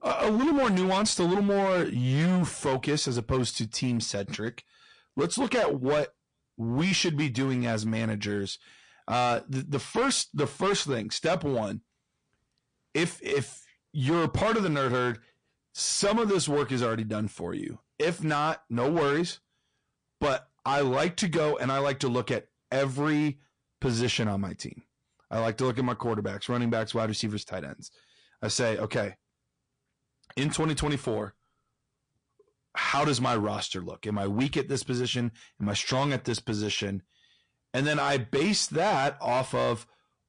A little more nuanced, a little more you focus as opposed to team centric. Let's look at what we should be doing as managers. Uh, the, the first, the first thing, step one. If if you're a part of the nerd herd, some of this work is already done for you. If not, no worries. But I like to go and I like to look at every position on my team. I like to look at my quarterbacks, running backs, wide receivers, tight ends. I say, okay in 2024 how does my roster look am i weak at this position am i strong at this position and then i base that off of